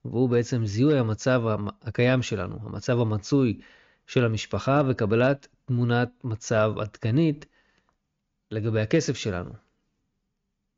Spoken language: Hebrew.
והוא בעצם זיהוי המצב הקיים שלנו, המצב המצוי של המשפחה וקבלת תמונת מצב עדכנית לגבי הכסף שלנו.